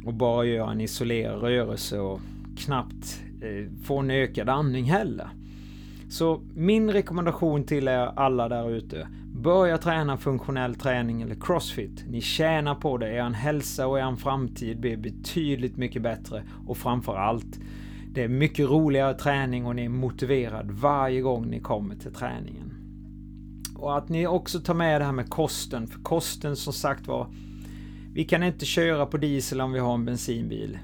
och bara göra en isolerad rörelse och knappt eh, få en ökad andning heller. Så min rekommendation till er alla där ute. Börja träna funktionell träning eller crossfit. Ni tjänar på det. Er hälsa och er framtid blir betydligt mycket bättre. Och framförallt, det är mycket roligare träning och ni är motiverade varje gång ni kommer till träningen. Och att ni också tar med det här med kosten. För kosten som sagt var. Vi kan inte köra på diesel om vi har en bensinbil.